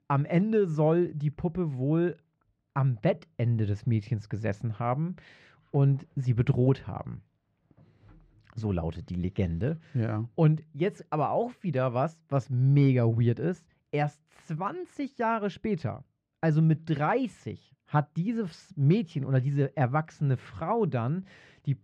am Ende soll die Puppe wohl am Bettende des Mädchens gesessen haben und sie bedroht haben. So lautet die Legende. Ja. Und jetzt aber auch wieder was, was mega weird ist. Erst 20 Jahre später, also mit 30, hat dieses Mädchen oder diese erwachsene Frau dann die